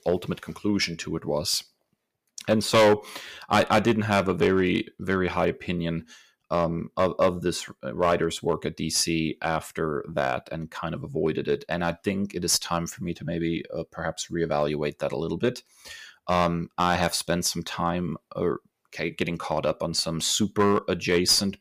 ultimate conclusion to it was, and so I, I didn't have a very very high opinion. Um, of, of this writer's work at DC after that, and kind of avoided it. And I think it is time for me to maybe uh, perhaps reevaluate that a little bit. Um, I have spent some time uh, getting caught up on some super adjacent